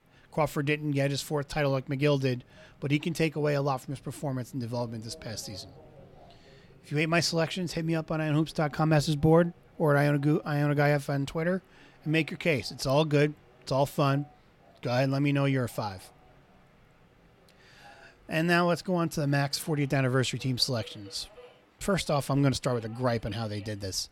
Crawford didn't get his fourth title like McGill did, but he can take away a lot from his performance and development this past season. If you hate my selections, hit me up on Ionhoops.com message board or at ionaguyf on Twitter and make your case. It's all good. It's all fun. Go ahead and let me know you're a five. And now let's go on to the Mac's 40th anniversary team selections. First off, I'm going to start with a gripe on how they did this.